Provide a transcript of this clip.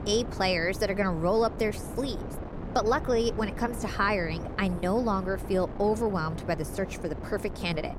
A players that are going to roll up their sleeves. But luckily, when it comes to hiring, I no longer feel overwhelmed by the search for the perfect